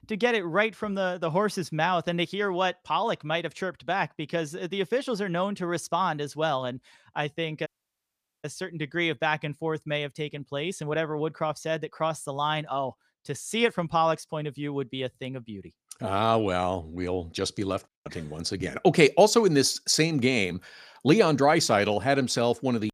To get it right from the, the horse's mouth and to hear what Pollock might have chirped back because the officials are known to respond as well. And I think a certain degree of back and forth may have taken place. And whatever Woodcroft said that crossed the line, oh, to see it from Pollock's point of view would be a thing of beauty. Ah, well, we'll just be left hunting once again. Okay. Also in this same game, Leon Drysidel had himself one of the